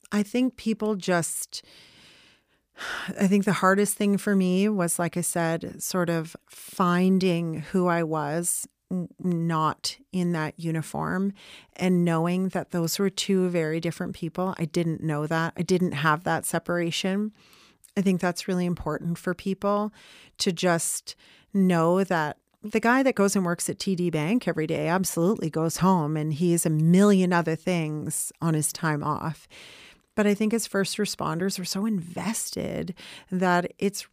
I think people just. I think the hardest thing for me was like I said sort of finding who I was not in that uniform and knowing that those were two very different people. I didn't know that. I didn't have that separation. I think that's really important for people to just know that the guy that goes and works at TD Bank every day absolutely goes home and he is a million other things on his time off but i think as first responders we're so invested that it's